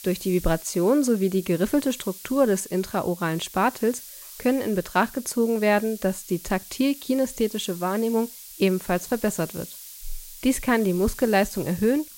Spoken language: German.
Durch die Vibration sowie die geriffelte Struktur des intraoralen Spatels können in Betracht gezogen werden, dass die taktil-kinästhetische Wahrnehmung ebenfalls verbessert wird. Dies kann die Muskelleistung erhöhen